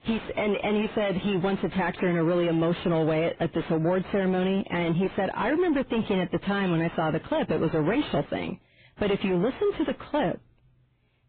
he's and and he said he once attacked her in a really emotional way at, at this award ceremony and he said i remember thinking at the time when i saw the clip it was a racial thing but if you listen to the clip